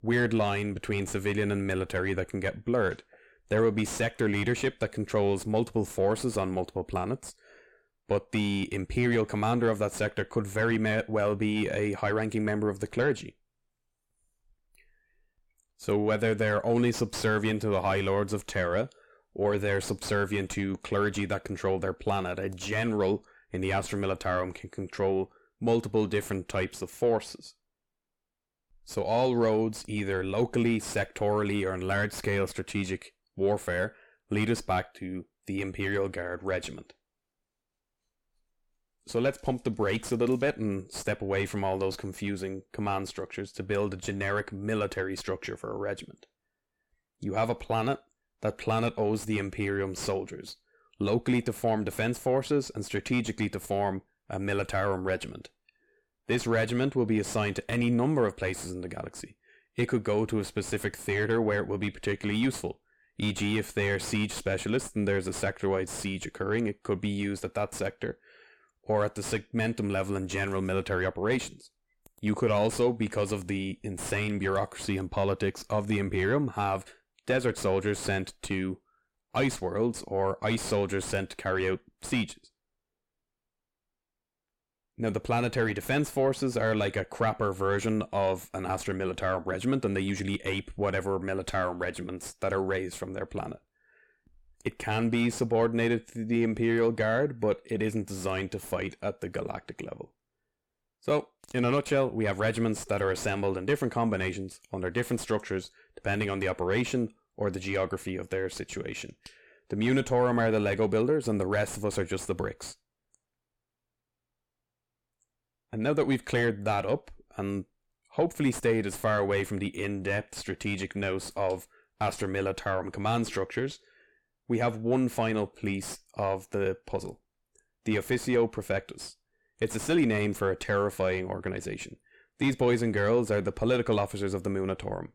weird line between civilian and military that can get blurred. There will be sector leadership that controls multiple forces on multiple planets, but the Imperial Commander of that sector could very well be a high ranking member of the clergy. So, whether they're only subservient to the High Lords of Terra or they're subservient to clergy that control their planet, a general in the Astra Militarum can control multiple different types of forces. So, all roads, either locally, sectorally, or in large scale strategic warfare, lead us back to the Imperial Guard Regiment. So let's pump the brakes a little bit and step away from all those confusing command structures to build a generic military structure for a regiment. You have a planet, that planet owes the Imperium soldiers, locally to form defense forces and strategically to form a Militarum Regiment. This regiment will be assigned to any number of places in the galaxy. It could go to a specific theater where it will be particularly useful, e.g., if they are siege specialists and there's a sector wide siege occurring, it could be used at that sector. Or at the segmentum level in general military operations. You could also, because of the insane bureaucracy and politics of the Imperium, have desert soldiers sent to ice worlds or ice soldiers sent to carry out sieges. Now, the planetary defense forces are like a crapper version of an Astra regiment, and they usually ape whatever Militarum regiments that are raised from their planet. It can be subordinated to the Imperial Guard, but it isn't designed to fight at the galactic level. So, in a nutshell, we have regiments that are assembled in different combinations under different structures depending on the operation or the geography of their situation. The Munitorum are the Lego builders, and the rest of us are just the bricks. And now that we've cleared that up and hopefully stayed as far away from the in depth strategic gnose of Astromilitarum command structures we have one final piece of the puzzle. The Officio Perfectus. It's a silly name for a terrifying organisation. These boys and girls are the political officers of the Munitorum.